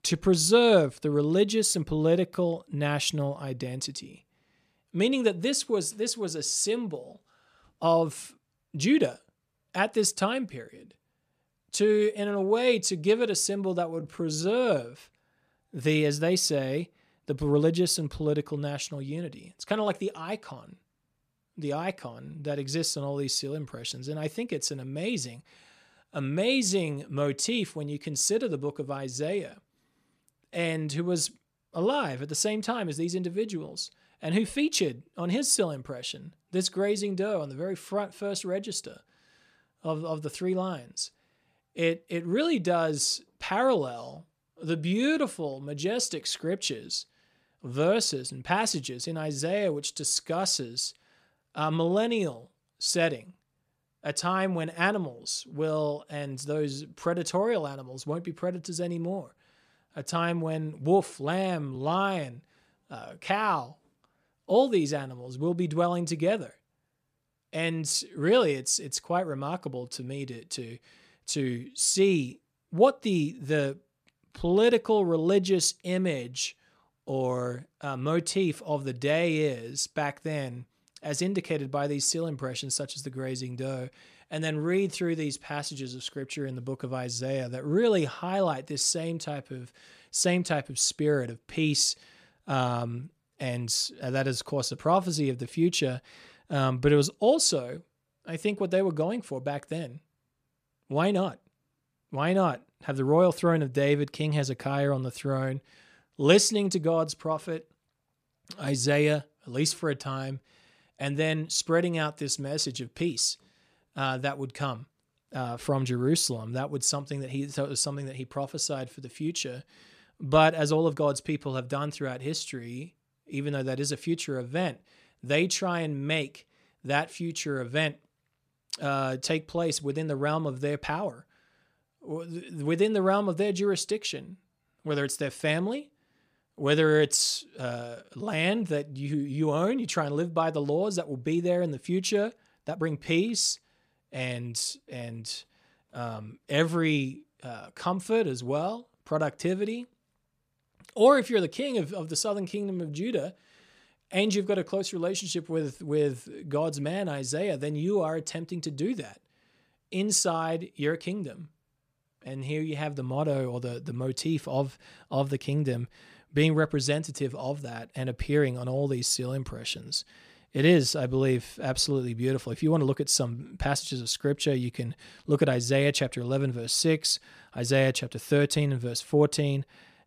to preserve the religious and political national identity, meaning that this was this was a symbol of Judah. At this time period, to in a way to give it a symbol that would preserve the, as they say, the religious and political national unity. It's kind of like the icon, the icon that exists on all these seal impressions. And I think it's an amazing, amazing motif when you consider the book of Isaiah and who was alive at the same time as these individuals and who featured on his seal impression this grazing doe on the very front first register. Of, of the three lines. It, it really does parallel the beautiful, majestic scriptures, verses, and passages in Isaiah, which discusses a millennial setting, a time when animals will, and those predatorial animals won't be predators anymore, a time when wolf, lamb, lion, uh, cow, all these animals will be dwelling together. And really it's it's quite remarkable to me to to, to see what the the political, religious image or uh, motif of the day is back then, as indicated by these seal impressions such as the grazing doe, and then read through these passages of scripture in the book of Isaiah that really highlight this same type of same type of spirit of peace. Um, and that is of course the prophecy of the future. Um, but it was also I think what they were going for back then. Why not? Why not have the royal throne of David, King Hezekiah on the throne, listening to god 's prophet, Isaiah, at least for a time, and then spreading out this message of peace uh, that would come uh, from Jerusalem. That would something that he was something that he prophesied for the future. But as all of god 's people have done throughout history, even though that is a future event they try and make that future event uh, take place within the realm of their power within the realm of their jurisdiction whether it's their family whether it's uh, land that you, you own you try and live by the laws that will be there in the future that bring peace and and um, every uh, comfort as well productivity or if you're the king of, of the southern kingdom of judah and you've got a close relationship with with God's man, Isaiah, then you are attempting to do that inside your kingdom. And here you have the motto or the, the motif of, of the kingdom being representative of that and appearing on all these seal impressions. It is, I believe, absolutely beautiful. If you want to look at some passages of scripture, you can look at Isaiah chapter 11, verse 6, Isaiah chapter 13, and verse 14